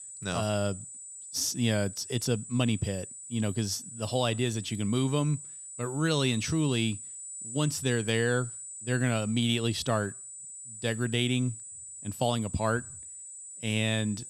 no, yeah. Uh, you know, it's it's a money pit, you know, because the whole idea is that you can move them, but really and truly, once they're there, they're gonna immediately start degrading and falling apart, and